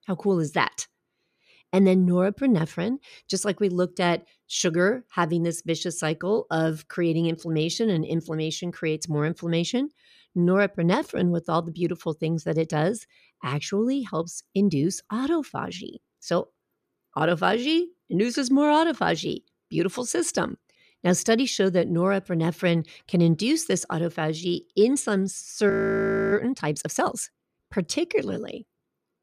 How cool is that? And then, norepinephrine, just like we looked at sugar having this vicious cycle of creating inflammation and inflammation creates more inflammation, norepinephrine, with all the beautiful things that it does, actually helps induce autophagy. So, Autophagy induces more autophagy. Beautiful system. Now, studies show that norepinephrine can induce this autophagy in some certain types of cells, particularly